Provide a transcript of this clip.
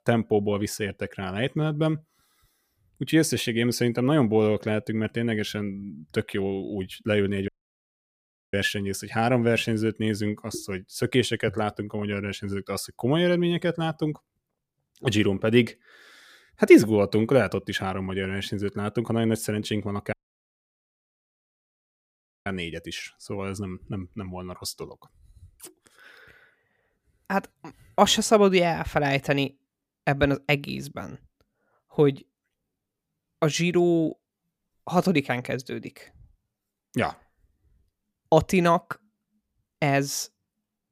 tempóból visszaértek rá a Úgyhogy összességében szerintem nagyon boldogok lehetünk, mert ténylegesen tök jó úgy leülni egy versenyzőt, hogy három versenyzőt nézünk, azt, hogy szökéseket látunk a magyar versenyzők, azt, hogy komoly eredményeket látunk, a Giron pedig. Hát izgulhatunk, lehet ott is három magyar versenyzőt látunk, ha nagyon nagy szerencsénk van, akár négyet is. Szóval ez nem, nem, nem volna rossz dolog. Hát azt se szabad ugye elfelejteni ebben az egészben, hogy a zsíró hatodikán kezdődik. Ja. Atinak ez